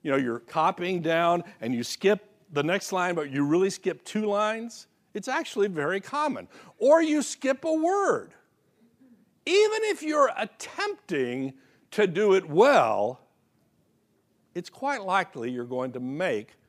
You know, you're copying down and you skip the next line, but you really skip two lines, it's actually very common. Or you skip a word. Even if you're attempting to do it well, it's quite likely you're going to make